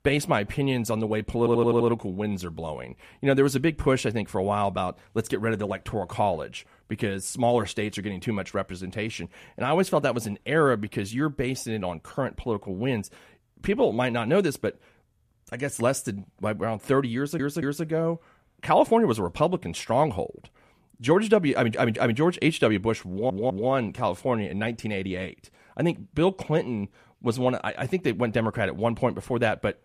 base my opinions on the way political winds are blowing. You know, there was a big push I think for a while about let's get rid of the electoral college. Because smaller states are getting too much representation, and I always felt that was an error. Because you're basing it on current political wins. people might not know this, but I guess less than like, around 30 years ago, California was a Republican stronghold. George W. I mean George H. W. Bush won California in 1988. I think Bill Clinton was one. I, I think they went Democrat at one point before that, but